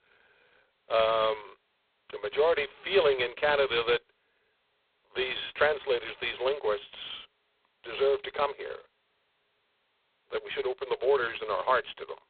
um, the majority feeling in Canada that these translators, these linguists, deserve to come here. That we should open the borders and our hearts to them.